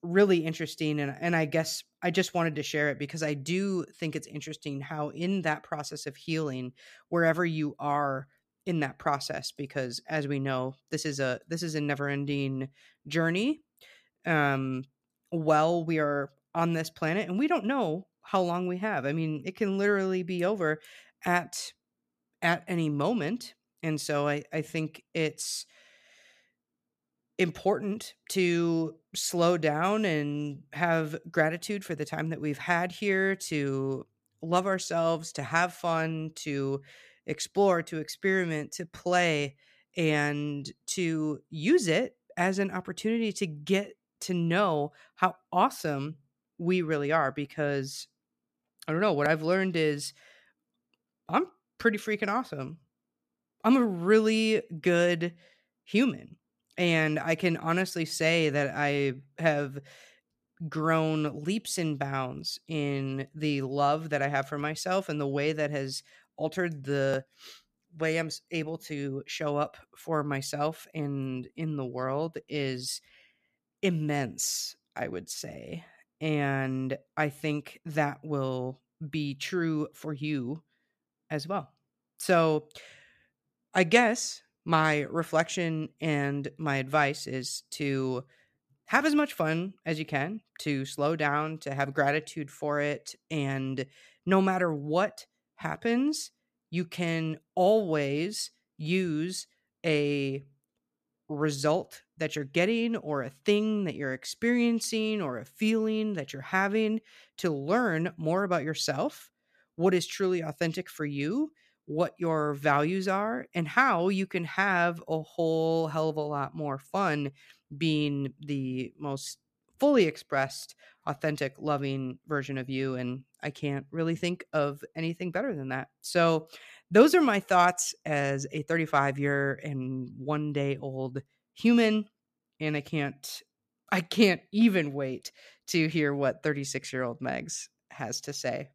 really interesting and and I guess I just wanted to share it because I do think it's interesting how, in that process of healing, wherever you are in that process, because as we know this is a this is a never ending journey um while well, we are on this planet, and we don't know how long we have i mean it can literally be over at at any moment, and so i I think it's Important to slow down and have gratitude for the time that we've had here to love ourselves, to have fun, to explore, to experiment, to play, and to use it as an opportunity to get to know how awesome we really are. Because I don't know, what I've learned is I'm pretty freaking awesome, I'm a really good human. And I can honestly say that I have grown leaps and bounds in the love that I have for myself and the way that has altered the way I'm able to show up for myself and in the world is immense, I would say. And I think that will be true for you as well. So I guess. My reflection and my advice is to have as much fun as you can, to slow down, to have gratitude for it. And no matter what happens, you can always use a result that you're getting, or a thing that you're experiencing, or a feeling that you're having to learn more about yourself, what is truly authentic for you what your values are and how you can have a whole hell of a lot more fun being the most fully expressed authentic loving version of you and I can't really think of anything better than that. So those are my thoughts as a 35 year and one day old human and I can't I can't even wait to hear what 36 year old Megs has to say.